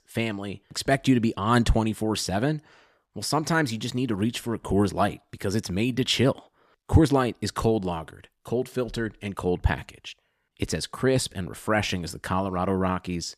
family, expect you to be on 24 7. Well, sometimes you just need to reach for a Coors Light because it's made to chill. Coors Light is cold lagered, cold filtered, and cold packaged. It's as crisp and refreshing as the Colorado Rockies.